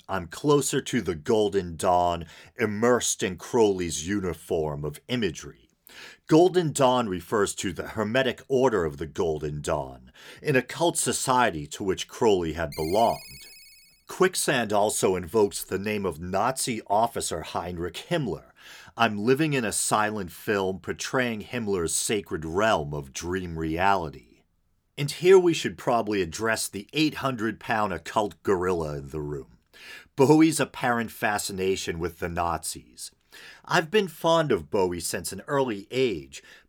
I'm closer to the golden dawn, immersed in Crowley's uniform of imagery. Golden Dawn refers to the Hermetic Order of the Golden Dawn, an occult society to which Crowley had belonged. Quicksand also invokes the name of Nazi Officer Heinrich Himmler. I'm living in a silent film portraying Himmler's sacred realm of dream reality. And here we should probably address the eight hundred pound occult gorilla in the room. Bowie's apparent fascination with the Nazis. I've been fond of Bowie since an early age,